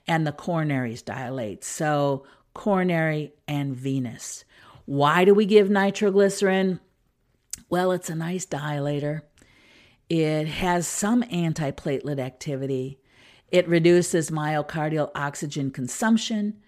and the coronaries dilate. So Coronary and venous. Why do we give nitroglycerin? Well, it's a nice dilator. It has some antiplatelet activity. It reduces myocardial oxygen consumption